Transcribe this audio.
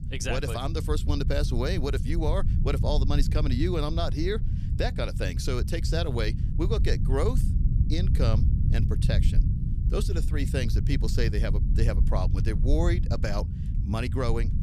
Exactly. What if I'm the first one to pass away? What if you are? What if all the money's coming to you and I'm not here? That kind of thing. So it takes that away. We look at growth, income, and protection. Those are the three things that people say they have a they have a problem with. They're worried about money growing,